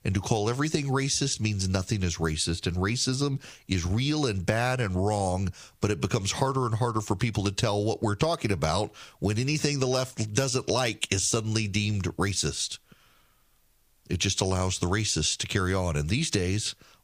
And to call everything racist means nothing is racist. And racism is real and bad and wrong, but it becomes harder and harder for people to tell what we're talking about when anything the left doesn't like is suddenly deemed racist. It just allows the racist to carry on. And these days,